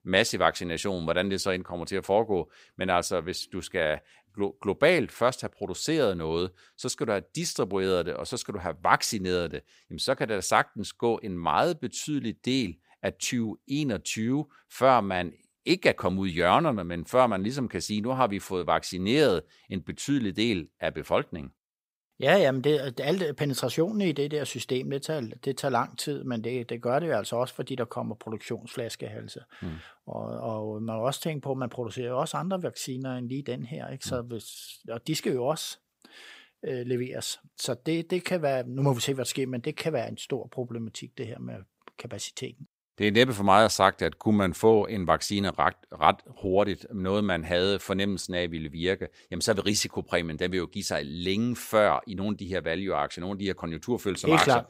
vaccination, hvordan det så ind kommer til at foregå. Men altså, hvis du skal globalt først have produceret noget, så skal du have distribueret det, og så skal du have vaccineret det, Jamen, så kan der sagtens gå en meget betydelig del af 2021, før man ikke er kommet ud i hjørnerne, men før man ligesom kan sige, nu har vi fået vaccineret en betydelig del af befolkningen. Ja, jamen det, alt penetrationen i det der system, det tager, det tager lang tid, men det, det gør det jo altså også, fordi der kommer produktionsflaskehalse. Mm. Og, og man har også tænkt på, at man producerer jo også andre vacciner end lige den her, ikke? Mm. Så hvis, og de skal jo også øh, leveres. Så det, det kan være, nu må vi se, hvad der sker, men det kan være en stor problematik, det her med kapaciteten. Det er næppe for mig at sagt, at kunne man få en vaccine ret, ret hurtigt, noget man havde fornemmelsen af ville virke, jamen så vil risikopræmien, vil jo give sig længe før i nogle af de her value-aktier, nogle af de her konjunkturfølelser som